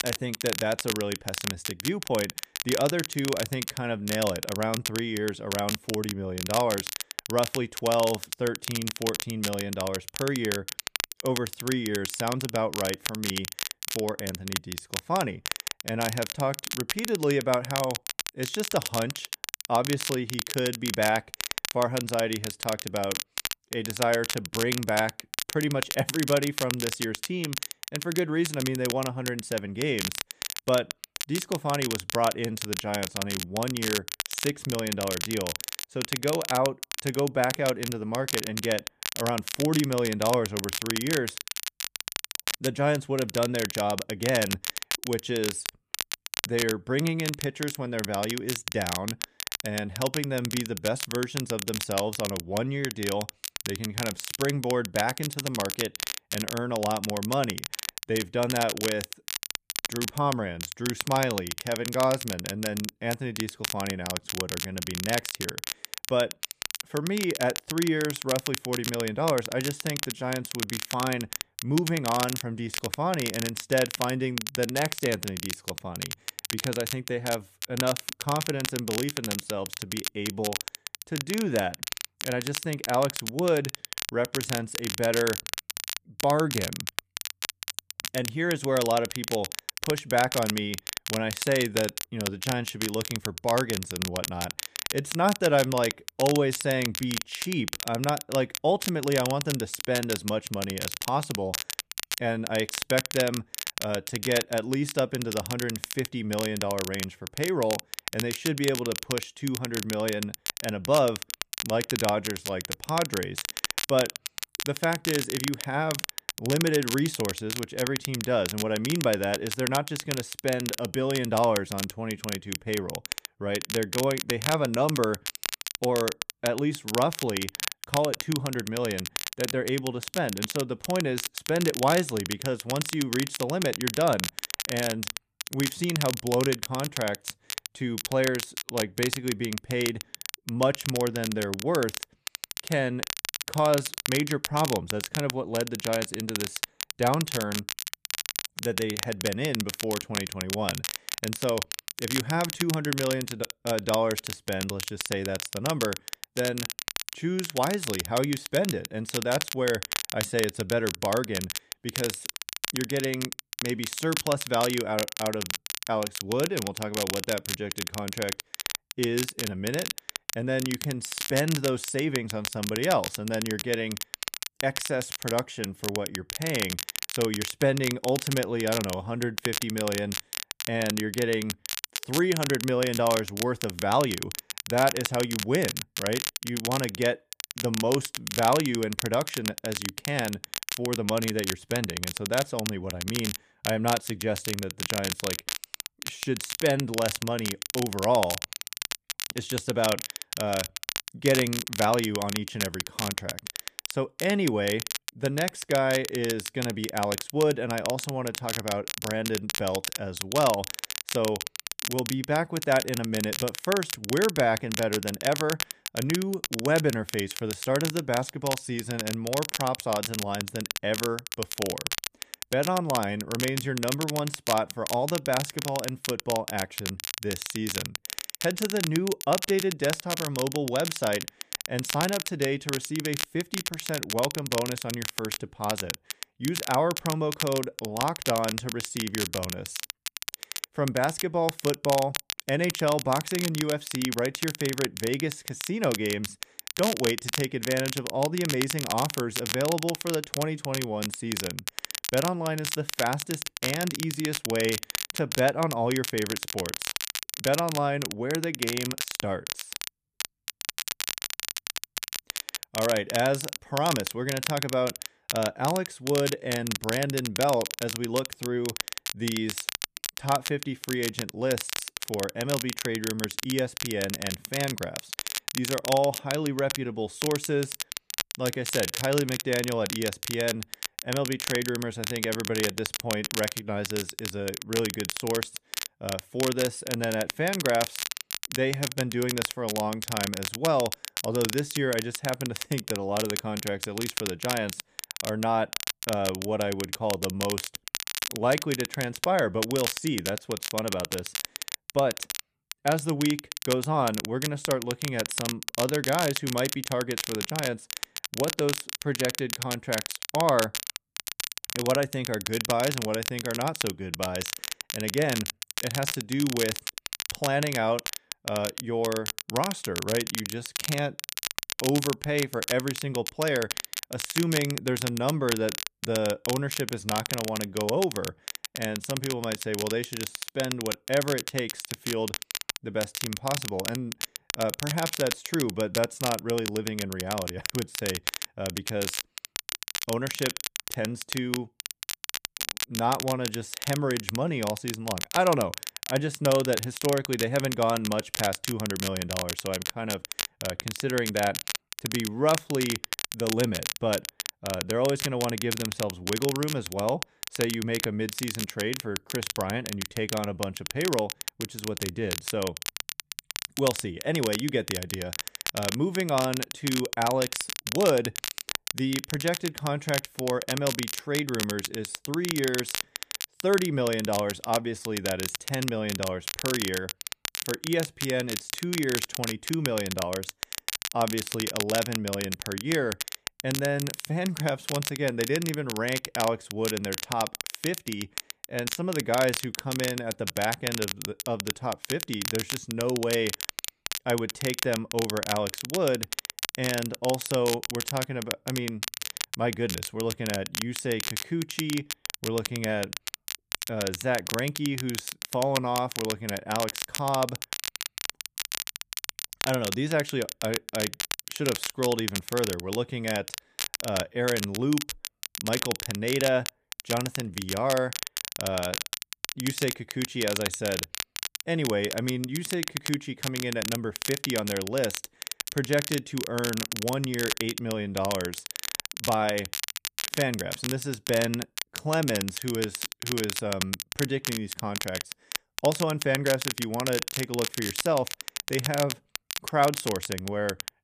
I think that that's a really pessimistic viewpoint. The other two, I think, kind of nail it. Around three years, around $40 million, roughly $12, $13, 14000000 million dollars per year over three years sounds about right for me for Anthony D. Sclofani. And I have talked repeatedly about how it's just a hunch. Obviously, he could be back. Farhan Zaidi has talked about a desire to bring back pretty much everybody from this year's team. And for good reason. I mean, they won 107 games, but Di Scolfani was brought into the Giants on a one-year $6 million deal. So to go out, to go back out into the market and get around $40 million over three years, the Giants would have done their job again which is they're bringing in pitchers when their value is down and helping them be the best versions of themselves on a one-year deal they can kind of springboard back into the market and earn a lot more money they've done that with drew pomeranz drew smiley kevin gosman and then anthony Di Scalfani and alex wood are going to be next here but for me at three years roughly $40 million i just think the giants would be fine moving on from DiSclofani and instead finding the next Anthony DiSclofani because I think they have enough confidence and belief in themselves to be able to do that. And I just think Alex Wood represents a better bargain. And here is where a lot of people push back on me when I say that you know the Giants should be looking for bargains and whatnot. It's not that I'm like always saying be cheap. I'm not like ultimately, I want them to spend as much money as possible. And I expect them uh, to get at least up into the $150 million range for payroll. And they should be able to push $200 million and above, like the Dodgers, like the Padres. But the fact is, if you have limited resources, which every team does, and what I mean by that is they're not just going to spend a billion dollars on 2022 payroll. Right? They're going, they have a number, or at least roughly call it 200 million, that they're able to spend. And so the point is, spend it wisely because once you reach the limit, you're done. And we've seen how bloated contracts to players, like basically being paid much more than they're worth, can cause major problems. That's kind of what led the Giants into this downturn that they had been in before 2021. And so. If you have $200 million to, uh, dollars to spend, let's just say that's the number, then choose wisely how you spend it. And so that's where I say it's a better bargain because you're getting maybe surplus value out of, out of Alex Wood. And we'll talk about what that projected contract is in a minute. And then you can spend those savings on somebody else. And then you're getting excess production for what you're paying. So you're spending ultimately, I don't know, $150 million, and you're getting. Three hundred million dollars worth of value. That is how you win, right? You want to get the most value and production as you can for the money that you're spending, and so that's only what I mean. I am not suggesting that the Giants like should spend less money overall. It's just about uh, getting value on each and every contract. So anyway, the next guy is going to be Alex Wood, and I also want to talk about Brandon Belt as well. So. We'll be back with that in a minute, but first, we're back and better than ever, a new web interface for the start of the basketball season and more props odds and lines than ever before. BetOnline remains your number one spot for all the basketball and football action this season. Head to the new updated desktop or mobile website and sign up today to receive a 50% welcome bonus on your first deposit. Use our promo code LOCKEDON to receive your bonus. From basketball, football, NHL, boxing, and UFC, right to your favorite Vegas casino games, don't wait to take advantage of all the amazing offers available for the 2021 season. Bet online is the fastest and easiest way to bet on all your favorite sports. Bet online where the game starts. All right, as promised, we're going to talk about uh, Alex Wood and Brandon Belt as we look through these. Top 50 free agent lists for MLB Trade Rumors, ESPN, and Fangraphs. These are all highly reputable sources. Like I said, Kylie McDaniel at ESPN, MLB Trade Rumors, I think everybody at this point recognizes is a really good source uh, for this. And then at Fangraphs, they have been doing this for a long time as well. Although this year, I just happen to think that a lot of the contracts, at least for the Giants, are not uh, what I would call the most. Likely to transpire, but we'll see. That's what's fun about this. But as the week goes on, we're going to start looking at some other guys who might be targets for the Giants, what those projected contracts are, and what I think are good buys and what I think are not so good buys. And again, it has to do with planning out uh, your roster, right? You just can't overpay for every single player, assuming there's a number that. The ownership is not going to want to go over. And some people might say, well, they should just spend whatever it takes to field the best team possible. And uh, perhaps that's true, but that's not really living in reality, I would say, uh, because ownership tends to not want to just hemorrhage money all season long. I don't know. I just know that historically they haven't gone much past $200 million. So I'm kind of uh, considering that to be roughly the limit. But uh, they're always going to want to give themselves wiggle room as well. Say you make a midseason trade for Chris Bryant and you take on a bunch of payroll, which is what they did. So we'll see. Anyway, you get the idea. Uh, moving on to Alex Wood. The projected contract for MLB Trade Rumors is three years, $30 million. Obviously, that is $10 million per year. For ESPN, it's two years, $22 million. Obviously, $11 million per year. And then Fangrafts, once again, they didn't even rank Alex Wood in their top 50. And some of the guys who come in at the back end of the, of the top 50, there's just no way I would take them over Alex Wood. And also, we're talking about, I mean, my goodness, we're looking at Yusei Kikuchi. We're looking at uh, Zach granky who's fallen off. We're looking at Alex Cobb. I don't know. These actually, I. I should have scrolled even further. We're looking at uh, Aaron loop, Michael Pineda, Jonathan VR. You say Kikuchi, as I said, anyway, I mean, you Kikuchi coming in at number 50 on their list projected to earn one year, $8 million by fan And this has Ben Clemens who is, who is um, predicting these contracts also on FanGraphs, If you want to take a look for yourself, they have crowdsourcing where,